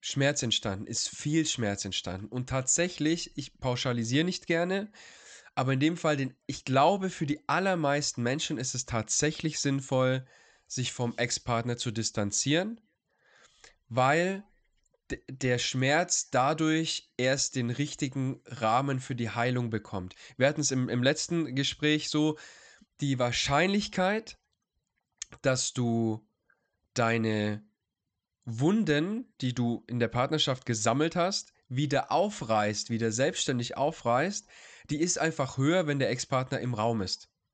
Schmerz entstanden, ist viel Schmerz entstanden. Und tatsächlich, ich pauschalisiere nicht gerne, aber in dem Fall, ich glaube, für die allermeisten Menschen ist es tatsächlich sinnvoll, sich vom Ex-Partner zu distanzieren, weil der Schmerz dadurch erst den richtigen Rahmen für die Heilung bekommt. Wir hatten es im letzten Gespräch so, die Wahrscheinlichkeit, dass du deine. Wunden, die du in der Partnerschaft gesammelt hast, wieder aufreißt, wieder selbstständig aufreißt, die ist einfach höher, wenn der Ex-Partner im Raum ist.